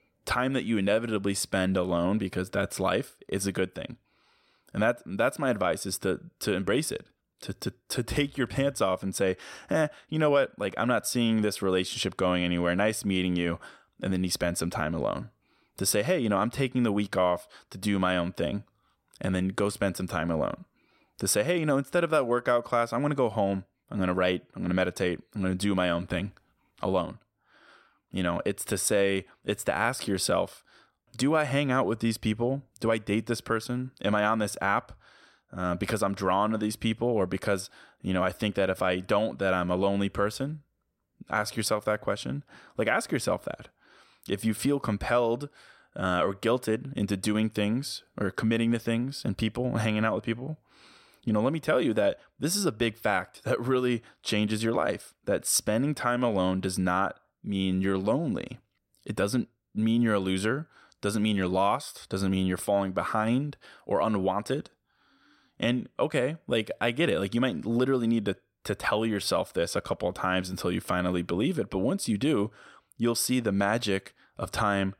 time that you inevitably spend alone because that's life is a good thing and that, that's my advice is to to embrace it to to, to take your pants off and say eh, you know what like i'm not seeing this relationship going anywhere nice meeting you and then you spend some time alone to say, hey, you know, I'm taking the week off to do my own thing and then go spend some time alone. To say, hey, you know, instead of that workout class, I'm gonna go home, I'm gonna write, I'm gonna meditate, I'm gonna do my own thing alone. You know, it's to say, it's to ask yourself, do I hang out with these people? Do I date this person? Am I on this app uh, because I'm drawn to these people or because, you know, I think that if I don't, that I'm a lonely person? Ask yourself that question. Like, ask yourself that. If you feel compelled uh, or guilted into doing things or committing to things and people hanging out with people, you know, let me tell you that this is a big fact that really changes your life. That spending time alone does not mean you're lonely. It doesn't mean you're a loser. Doesn't mean you're lost. Doesn't mean you're falling behind or unwanted. And okay, like I get it. Like you might literally need to to tell yourself this a couple of times until you finally believe it. But once you do. You'll see the magic of time